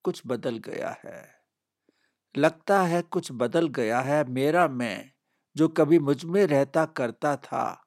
कुछ बदल गया है लगता है कुछ बदल गया है मेरा मैं जो कभी मुझ में रहता करता था